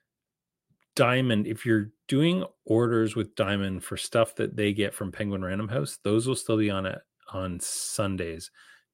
diamond. If you're doing orders with diamond for stuff that they get from Penguin Random House, those will still be on it on Sundays.